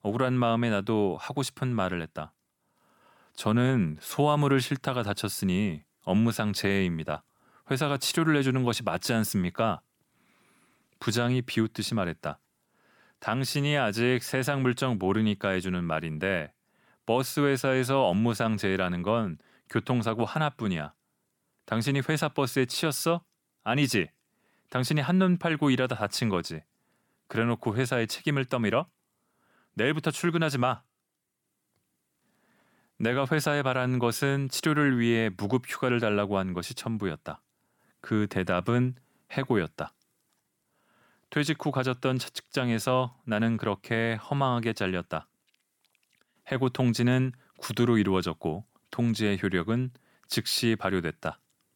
억울한 마음에 나도 하고 싶은 말을 했다. 저는 소화물을 싫다가 다쳤으니 업무상 재해입니다. 회사가 치료를 해주는 것이 맞지 않습니까? 부장이 비웃듯이 말했다. 당신이 아직 세상 물정 모르니까 해주는 말인데 버스 회사에서 업무상 재해라는 건 교통사고 하나뿐이야. 당신이 회사 버스에 치였어? 아니지. 당신이 한눈 팔고 일하다 다친 거지. 그래놓고 회사에 책임을 떠밀어? 내일부터 출근하지 마! 내가 회사에 바란 것은 치료를 위해 무급 휴가를 달라고 한 것이 첨부였다. 그 대답은 해고였다. 퇴직 후 가졌던 첫 직장에서 나는 그렇게 허망하게 잘렸다. 해고 통지는 구두로 이루어졌고 통지의 효력은 즉시 발효됐다.